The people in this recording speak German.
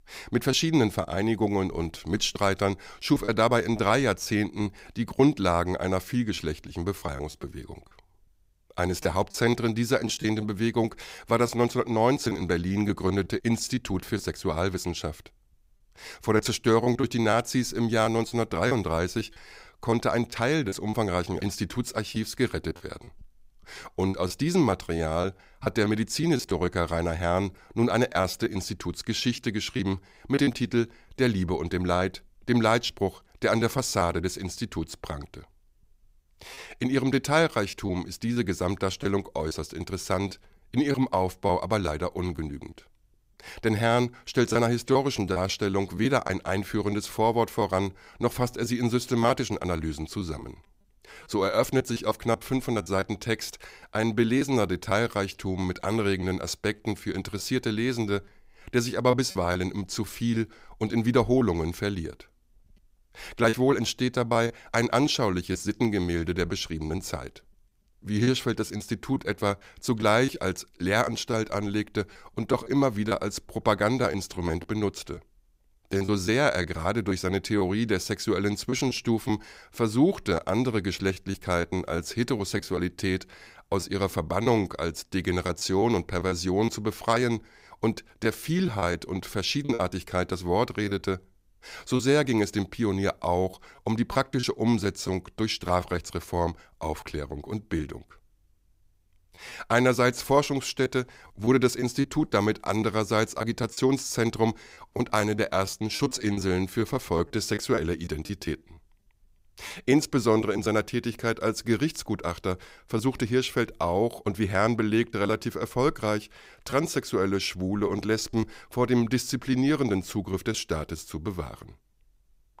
Mit verschiedenen Vereinigungen und Mitstreitern schuf er dabei in drei Jahrzehnten die Grundlagen einer vielgeschlechtlichen Befreiungsbewegung. Eines der Hauptzentren dieser entstehenden Bewegung war das 1919 in Berlin gegründete Institut für Sexualwissenschaft. Vor der Zerstörung durch die Nazis im Jahr 1933 konnte ein Teil des umfangreichen Institutsarchivs gerettet werden. Und aus diesem Material hat der Medizinhistoriker Rainer Herrn nun eine erste Institutsgeschichte geschrieben mit dem Titel Der Liebe und dem Leid, dem Leitspruch, der an der Fassade des Instituts prangte. In ihrem Detailreichtum ist diese Gesamtdarstellung äußerst interessant, in ihrem Aufbau aber leider ungenügend. Denn Herrn stellt seiner historischen Darstellung weder ein einführendes Vorwort voran, noch fasst er sie in systematischen Analysen zusammen so eröffnet sich auf knapp 500 Seiten Text ein belesener Detailreichtum mit anregenden Aspekten für interessierte Lesende, der sich aber bisweilen im Zuviel und in Wiederholungen verliert. Gleichwohl entsteht dabei ein anschauliches Sittengemälde der beschriebenen Zeit, wie Hirschfeld das Institut etwa zugleich als Lehranstalt anlegte und doch immer wieder als Propagandainstrument benutzte. Denn so sehr er gerade durch seine Theorie der sexuellen Zwischenstufen versuchte, andere Geschlechtlichkeiten als Heterosexualität aus ihrer Verbannung als Degeneration und Perversion zu befreien und der Vielheit und Verschiedenartigkeit das Wort redete, so sehr ging es dem Pionier auch um die praktische Umsetzung durch Strafrechtsreform, Aufklärung und Bildung. Einerseits Forschungsstätte wurde das Institut damit andererseits Agitationszentrum und eine der ersten Schutzinseln für verfolgte sexuelle Identitäten. Insbesondere in seiner Tätigkeit als Gerichtsgutachter versuchte Hirschfeld auch, und wie Herrn belegt relativ erfolgreich, transsexuelle Schwule und Lesben vor dem disziplinierenden Zugriff des Staates zu bewahren